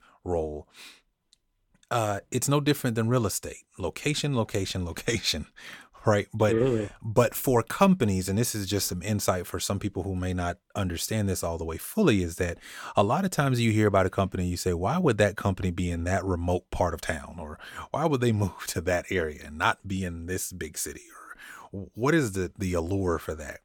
role, uh, it's no different than real estate: location, location, location. Right, but really? but for companies, and this is just some insight for some people who may not understand this all the way fully, is that a lot of times you hear about a company, and you say, why would that company be in that remote part of town, or why would they move to that area and not be in this big city, or what is the the allure for that?